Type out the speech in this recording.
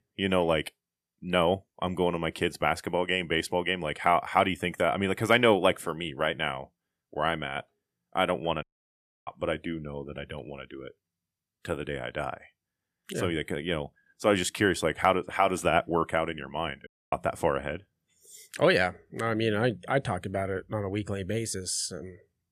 you know, like. No, I'm going to my kids' basketball game, baseball game. Like, how, how do you think that? I mean, because like, I know, like, for me right now, where I'm at, I don't want to cop, but I do know that I don't want to do it to the day I die. Yeah. So, you know, so I was just curious, like, how does how does that work out in your mind? Have thought that far ahead? Oh, yeah. I mean, I, I talk about it on a weekly basis,